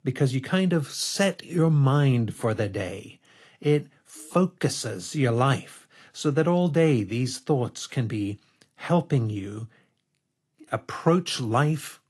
because you kind of set your mind for the day. It focuses your life so that all day these thoughts can be. Helping you approach life